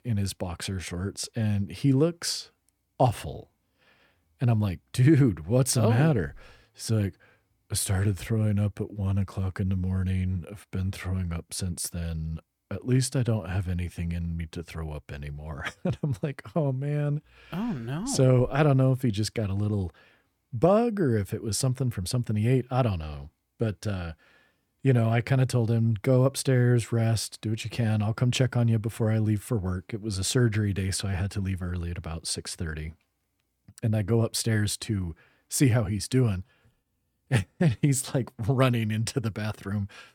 in his boxer shorts, and he looks awful, and I'm like, dude, what's oh. the matter? He's like. I started throwing up at one o'clock in the morning. I've been throwing up since then. At least I don't have anything in me to throw up anymore. and I'm like, "Oh man!" Oh no. So I don't know if he just got a little bug or if it was something from something he ate. I don't know. But uh, you know, I kind of told him, "Go upstairs, rest, do what you can. I'll come check on you before I leave for work." It was a surgery day, so I had to leave early at about six thirty. And I go upstairs to see how he's doing. And he's like running into the bathroom,